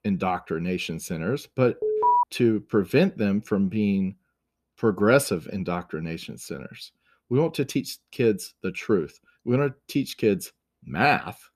indoctrination centers, but to prevent them from being progressive indoctrination centers we want to teach kids the truth we want to teach kids math